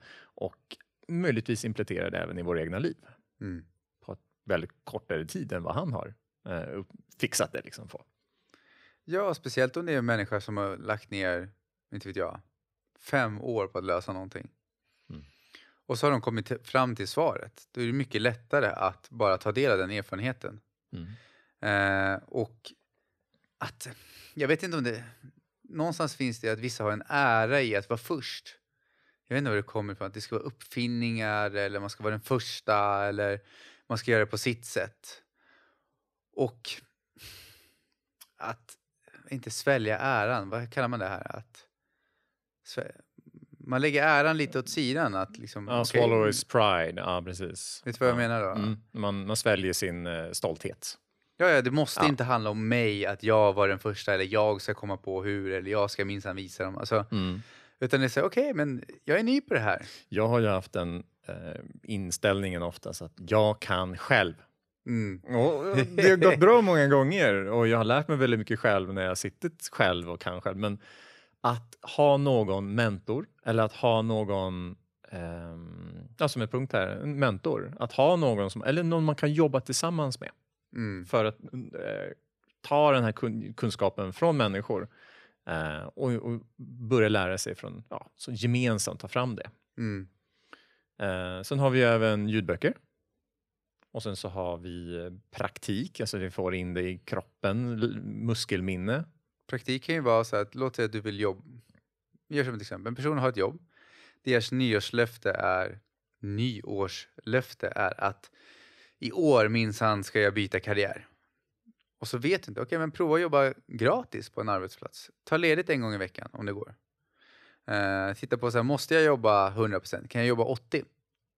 och möjligtvis implementera det även i våra egna liv mm. på väldigt kortare tid än vad han har fixat det på. Liksom ja, speciellt om det är människor som har lagt ner, inte vet jag fem år på att lösa någonting. Mm. Och så har de kommit fram till svaret. Då är det mycket lättare att bara ta del av den erfarenheten. Mm. Eh, och att, jag vet inte om det, någonstans finns det att vissa har en ära i att vara först. Jag vet inte vad det kommer ifrån, att det ska vara uppfinningar eller man ska vara den första eller man ska göra det på sitt sätt. Och att inte svälja äran, vad kallar man det här? Att... Man lägger äran lite åt sidan. Att liksom, uh, okay. –'Swallow is pride.' Ja, precis. Vet du vad jag ja. menar? Då? Mm. Man, man sväljer sin uh, stolthet. Ja, ja, det måste ja. inte handla om mig, att jag var den första eller jag ska komma på hur eller jag ska minsann visa dem. Alltså, mm. Utan det är såhär, okay, men jag är ny på det här. Jag har ju haft den uh, inställningen oftast att jag kan själv. Mm. Oh, det har gått bra många gånger och jag har lärt mig väldigt mycket själv när jag har suttit själv och kanske själv. Men att ha någon mentor eller att ha någon eh, som alltså är punkt här. En mentor. Att ha någon som, eller någon man kan jobba tillsammans med mm. för att eh, ta den här kunskapen från människor eh, och, och börja lära sig från. Ja, så gemensamt ta fram det. Mm. Eh, sen har vi även ljudböcker. och Sen så har vi praktik, alltså vi får in det i kroppen, l- muskelminne. Praktik kan ju vara så att, låt säga att du vill jobba. Gör som ett exempel. En person har ett jobb. Deras nyårslöfte är, nyårslöfte är att i år minst han ska jag byta karriär. Och så vet du inte. Okej, okay, prova att jobba gratis på en arbetsplats. Ta ledigt en gång i veckan om det går. Eh, titta på så här, måste jag jobba 100%? Kan jag jobba